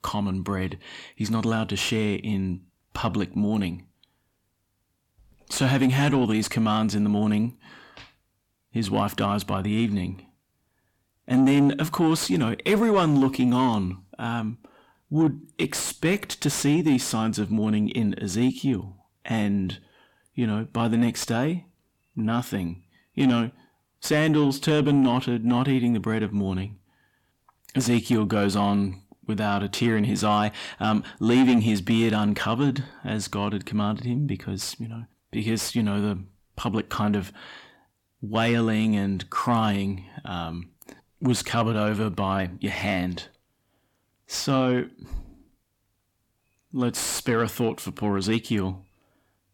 common bread. He's not allowed to share in public mourning. So having had all these commands in the morning, his wife dies by the evening. And then of course, you know, everyone looking on, um, would expect to see these signs of mourning in ezekiel and you know by the next day nothing you know sandals turban knotted not eating the bread of mourning ezekiel goes on without a tear in his eye um, leaving his beard uncovered as god had commanded him because you know because you know the public kind of wailing and crying um, was covered over by your hand so let's spare a thought for poor Ezekiel,